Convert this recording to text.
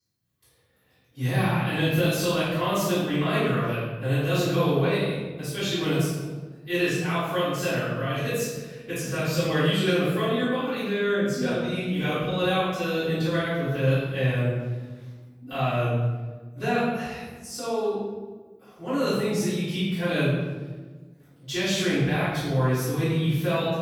Yeah, and it's uh, so that constant reminder of it, and it doesn't go away, especially when it's it is out front and center, right? It's it's attached somewhere, usually on the front of your body. There, and it's yeah. got to be you've got to pull it out to interact with it, and uh, that. So, one of the things that you keep kind of gesturing back toward is the way that you felt